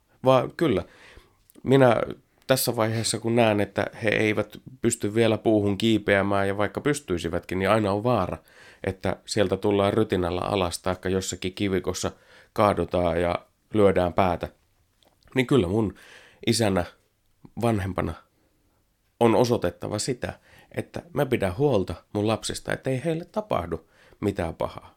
Vaan kyllä, minä tässä vaiheessa, kun näen, että he eivät pysty vielä puuhun kiipeämään, ja vaikka pystyisivätkin, niin aina on vaara, että sieltä tullaan rytinällä alas, taikka jossakin kivikossa kaadutaan ja lyödään päätä, niin kyllä, mun. Isänä, vanhempana on osoitettava sitä, että mä pidän huolta mun lapsista, ettei heille tapahdu mitään pahaa.